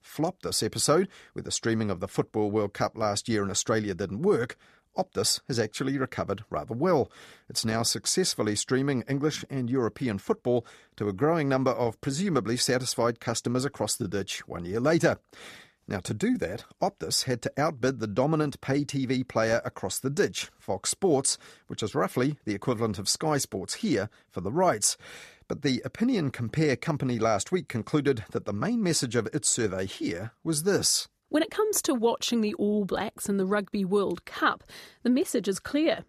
flop this episode with the streaming of the football world cup last year in australia didn't work optus has actually recovered rather well it's now successfully streaming english and european football to a growing number of presumably satisfied customers across the ditch one year later now, to do that, Optus had to outbid the dominant pay TV player across the ditch, Fox Sports, which is roughly the equivalent of Sky Sports here, for the rights. But the Opinion Compare company last week concluded that the main message of its survey here was this. When it comes to watching the All Blacks in the Rugby World Cup, the message is clear.